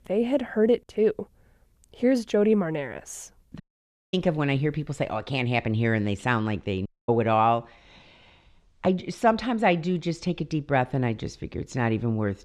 they had heard it too. Here's Jody Marneris. The think of when I hear people say, "Oh, it can't happen here," and they sound like they know it all, I, sometimes I do just take a deep breath and I just figure it's not even worth